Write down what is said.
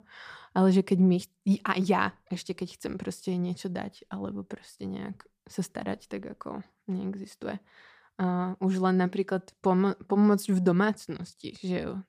ale že keď mi a já, ještě keď chcem prostě něco dať, alebo prostě nějak se starať, tak jako neexistuje. Uh, už len například pomo pomoc v domácnosti, že jo,